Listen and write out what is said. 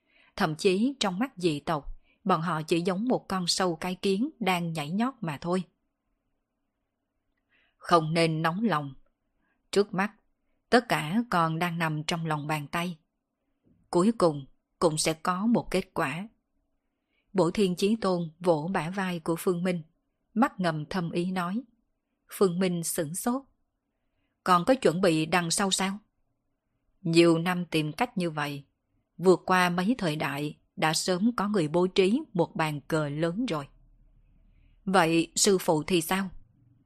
thậm chí trong mắt dị tộc bọn họ chỉ giống một con sâu cái kiến đang nhảy nhót mà thôi không nên nóng lòng trước mắt tất cả còn đang nằm trong lòng bàn tay cuối cùng cũng sẽ có một kết quả bộ thiên chí tôn vỗ bả vai của phương minh mắt ngầm thâm ý nói phương minh sửng sốt còn có chuẩn bị đằng sau sao, sao? Nhiều năm tìm cách như vậy, vượt qua mấy thời đại đã sớm có người bố trí một bàn cờ lớn rồi. Vậy sư phụ thì sao?